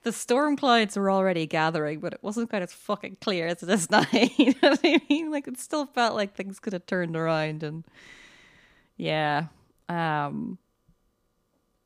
the storm clouds were already gathering but it wasn't quite as fucking clear as it is night you know what i mean like it still felt like things could have turned around and yeah um